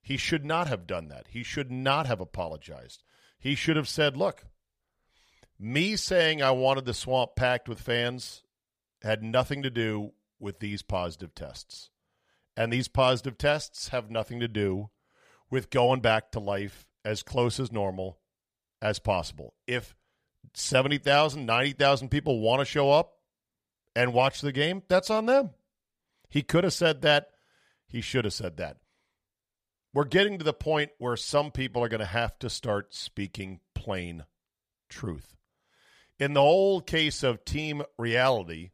he should not have done that he should not have apologized he should have said look me saying i wanted the swamp packed with fans had nothing to do with these positive tests and these positive tests have nothing to do with going back to life as close as normal as possible. If 70,000, 90,000 people want to show up and watch the game, that's on them. He could have said that, he should have said that. We're getting to the point where some people are going to have to start speaking plain truth. In the whole case of team reality